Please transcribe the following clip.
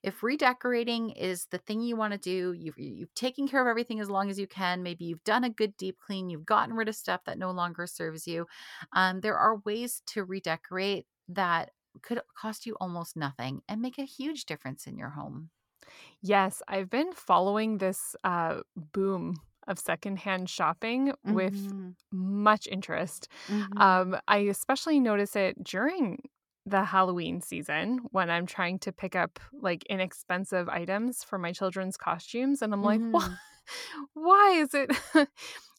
if redecorating is the thing you want to do, you've, you've taken care of everything as long as you can, maybe you've done a good deep clean, you've gotten rid of stuff that no longer serves you. Um, there are ways to redecorate that could cost you almost nothing and make a huge difference in your home. Yes, I've been following this uh, boom. Of secondhand shopping mm-hmm. with much interest. Mm-hmm. Um, I especially notice it during the Halloween season when I'm trying to pick up like inexpensive items for my children's costumes. And I'm mm-hmm. like, what? Why is it?